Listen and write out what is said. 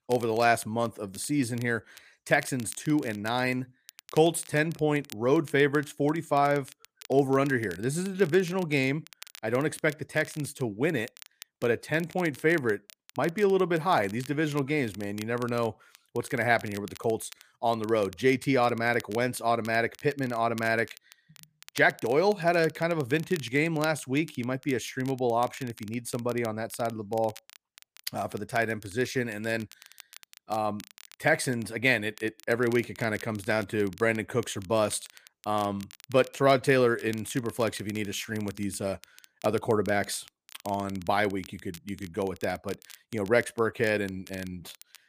over the last month of the season here. Texans two and nine. Colts 10 point road favorites, 45 over under here. This is a divisional game. I don't expect the Texans to win it, but a 10 point favorite might be a little bit high. These divisional games, man, you never know what's going to happen here with the Colts on the road. JT automatic, Wentz automatic, Pittman automatic. Jack Doyle had a kind of a vintage game last week. He might be a streamable option if you need somebody on that side of the ball uh, for the tight end position. And then um, Texans again, it, it every week it kind of comes down to Brandon Cooks or bust. Um, but Terod Taylor in Superflex, if you need to stream with these uh, other quarterbacks on bye week, you could you could go with that. But you know Rex Burkhead and and